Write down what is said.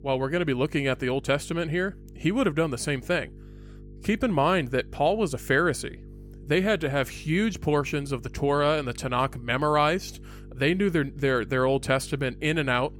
while we're going to be looking at the Old Testament here, he would have done the same thing keep in mind that Paul was a Pharisee they had to have huge portions of the Torah and the Tanakh memorized they knew their their their Old Testament in and out